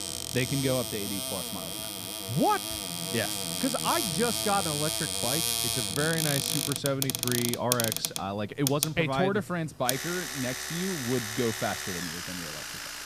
They can go up to eighty plus miles an hour. What? Yeah. Because I just got an electric bike. It's a very nice Super seventy three RX. Uh, like. It wasn't provided- a Tour de France biker next to you would go faster than you than your electric bike.